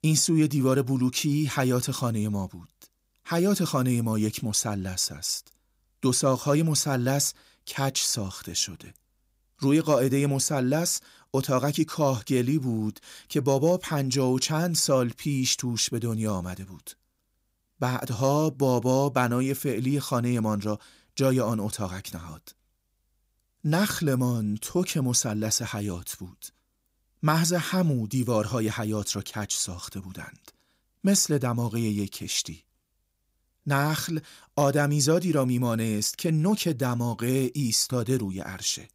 این سوی دیوار بلوکی حیات خانه ما بود حیات خانه ما یک مسلس است دو ساخهای مسلس کچ ساخته شده روی قاعده مسلس اتاقکی کاهگلی بود که بابا پنجا و چند سال پیش توش به دنیا آمده بود بعدها بابا بنای فعلی خانه من را جای آن اتاقک نهاد نخلمان تو که مسلس حیات بود محض همو دیوارهای حیات را کچ ساخته بودند مثل دماغه یک کشتی نخل آدمیزادی را است که نک دماغه ایستاده روی عرشه